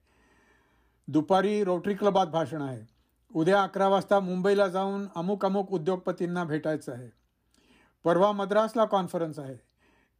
दुपारी रोटरी क्लबात भाषण आहे उद्या अकरा वाजता मुंबईला जाऊन अमुक अमुक उद्योगपतींना भेटायचं आहे परवा मद्रासला कॉन्फरन्स आहे